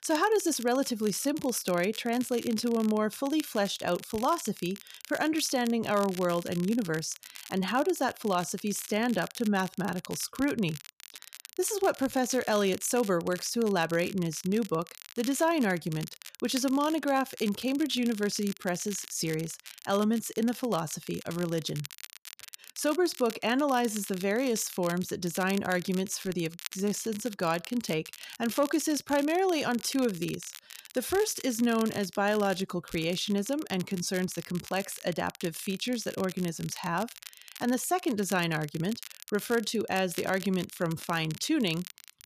so how does this relatively simple story translate into a more fully fleshed out philosophy for understanding our world and universe and how does that philosophy stand up to mathematical scrutiny this is what professor eliot sober works to elaborate in his new book the design argument which is a monograph in cambridge university press's series elements in the philosophy of religion Sober's book analyzes the various forms that design arguments for the existence of God can take and focuses primarily on two of these. The first is known as biological creationism and concerns the complex adaptive features that organisms have, and the second design argument, referred to as the argument from fine tuning,